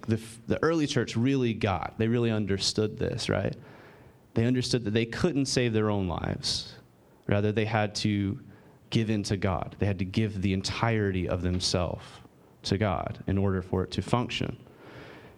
the, the early church really got. They really understood this, right? They understood that they couldn't save their own lives. Rather, they had to give in to God. They had to give the entirety of themselves to God in order for it to function.